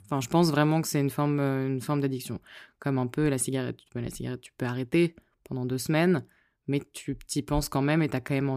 Enfin, je pense vraiment que c'est une forme, une forme d'addiction. Comme un peu la cigarette. la cigarette, tu peux arrêter pendant deux semaines, mais tu y penses quand même et tu as quand même